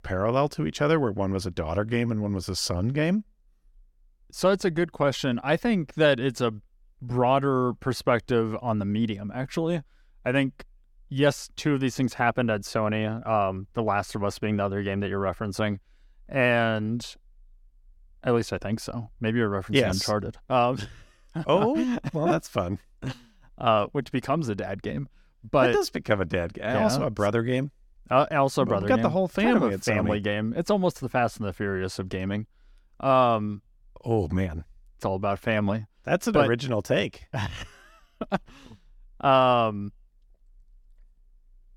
parallel to each other, where one was a daughter game and one was a son game? So it's a good question. I think that it's a broader perspective on the medium. Actually, I think yes, two of these things happened at Sony. Um, the Last of Us being the other game that you're referencing, and at least I think so. Maybe you're referencing yes. Uncharted. Um, oh, well, that's fun. uh, which becomes a dad game, but it does become a dad game. Yeah. Also a brother game. Uh, also brother we've got game. the whole family, kind of a family game it's almost the fast and the furious of gaming um oh man it's all about family that's an but, original take um